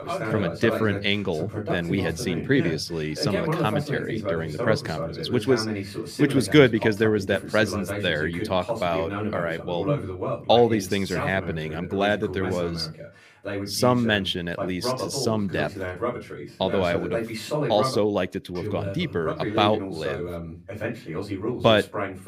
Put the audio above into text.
from a different angle than we had seen previously some of the commentary during the press conferences, which was which was good because there was that presence there. You talk about all right, well all these things are happening i'm glad that there was some mention at least to some depth although i would have also liked it to have gone deeper about live but